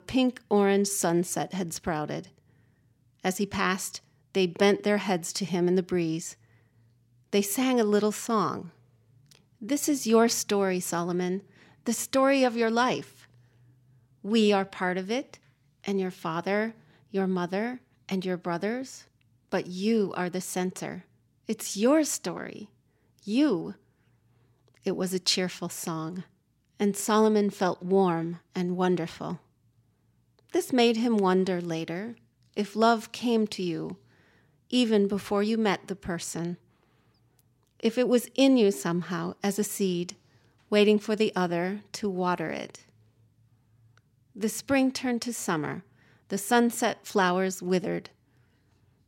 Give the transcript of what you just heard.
pink orange sunset had sprouted. As he passed, they bent their heads to him in the breeze. They sang a little song. This is your story, Solomon, the story of your life. We are part of it. And your father, your mother, and your brothers, but you are the center. It's your story. You. It was a cheerful song, and Solomon felt warm and wonderful. This made him wonder later if love came to you, even before you met the person, if it was in you somehow as a seed, waiting for the other to water it. The spring turned to summer, the sunset flowers withered.